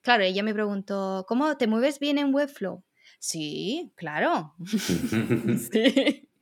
claro, ella me preguntó, ¿cómo te mueves bien en Webflow? Sí, claro sí